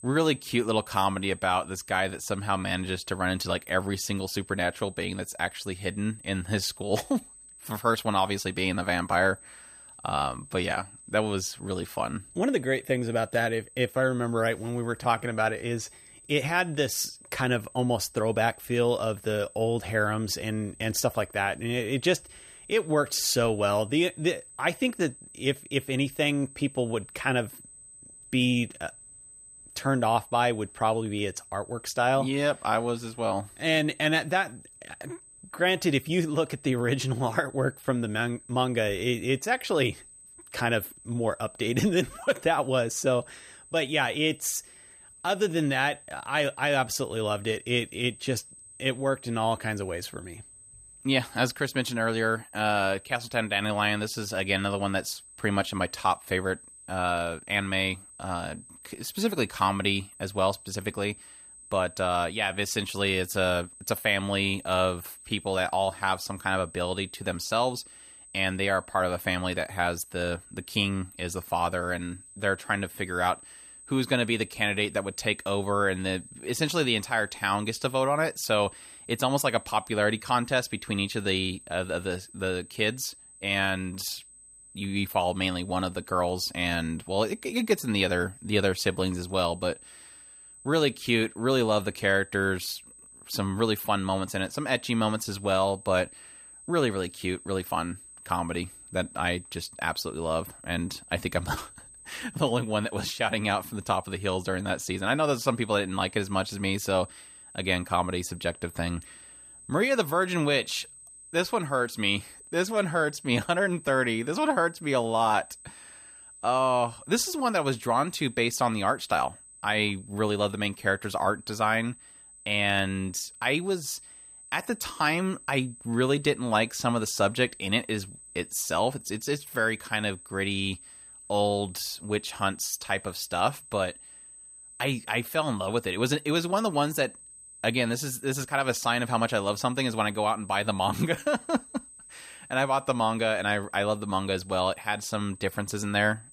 really cute little comedy about this guy that somehow manages to run into like every single supernatural being that's actually hidden in his school the first one obviously being the vampire um, but yeah that was really fun one of the great things about that if, if i remember right when we were talking about it is it had this kind of almost throwback feel of the old harems and and stuff like that and it, it just it worked so well. The, the, I think that if, if anything people would kind of be uh, turned off by would probably be its artwork style. Yep, I was as well. And and at that granted, if you look at the original artwork from the man- manga, it, it's actually kind of more updated than what that was. So, but yeah, it's other than that, I I absolutely loved it. It it just it worked in all kinds of ways for me yeah as chris mentioned earlier uh, castle town dandelion this is again another one that's pretty much in my top favorite uh, anime uh, specifically comedy as well specifically but uh, yeah essentially it's a, it's a family of people that all have some kind of ability to themselves and they are part of a family that has the the king is the father and they're trying to figure out Who's going to be the candidate that would take over? And the, essentially, the entire town gets to vote on it. So it's almost like a popularity contest between each of the uh, the, the the kids. And you, you follow mainly one of the girls, and well, it, it gets in the other the other siblings as well. But really cute. Really love the characters. Some really fun moments in it. Some etchy moments as well. But really, really cute. Really fun comedy that I just absolutely love. And I think I'm. The only one that was shouting out from the top of the hills during that season. I know that some people didn't like it as much as me. So, again, comedy subjective thing. Maria the Virgin Witch. This one hurts me. This one hurts me. One hundred and thirty. This one hurts me a lot. Oh, uh, this is one that I was drawn to based on the art style. I really love the main character's art design, and I was at the time I really didn't like some of the subject in it is itself. It's it's, it's very kind of gritty old witch hunts type of stuff but i i fell in love with it it was it was one of the ones that again this is this is kind of a sign of how much i love something is when i go out and buy the manga and i bought the manga and I, I love the manga as well it had some differences in there